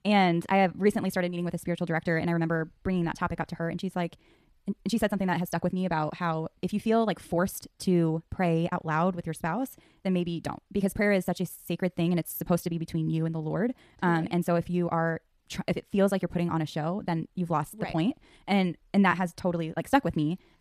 And I have recently started meeting with a spiritual director and I remember bringing that topic up to her and she's like, and she said something that has stuck with me about how, if you feel like forced to pray out loud with your spouse, then maybe don't, because prayer is such a sacred thing, and it's supposed to be between you and the Lord. Totally. Um, And so, if you are, tr- if it feels like you're putting on a show, then you've lost right. the point. and And that has totally like stuck with me.